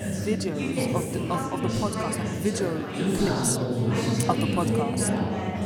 videos of the, of of the podcast like video clips of the podcast